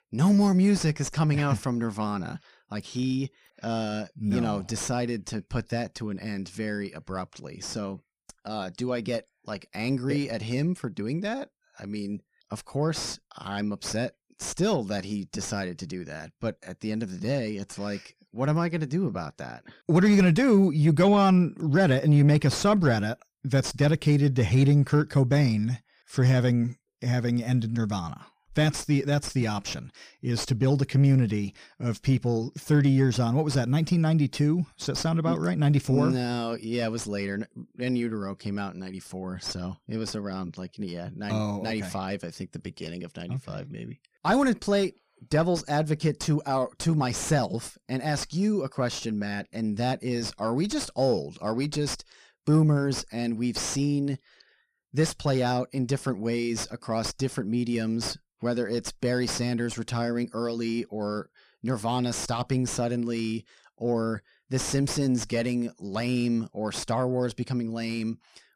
no more music is coming out from nirvana like he uh no. you know decided to put that to an end very abruptly so uh do i get like angry yeah. at him for doing that i mean of course i'm upset still that he decided to do that but at the end of the day it's like what am i going to do about that what are you going to do you go on reddit and you make a subreddit that's dedicated to hating kurt cobain for having having ended Nirvana, that's the that's the option is to build a community of people. Thirty years on, what was that? Nineteen ninety two? Does that sound about right? Ninety four? No, yeah, it was later. And utero came out in ninety four, so it was around like yeah, nine, oh, okay. ninety five. I think the beginning of ninety five, okay. maybe. I want to play devil's advocate to our to myself and ask you a question, Matt, and that is: Are we just old? Are we just boomers, and we've seen? this play out in different ways across different mediums whether it's Barry Sanders retiring early or Nirvana stopping suddenly or the Simpsons getting lame or Star Wars becoming lame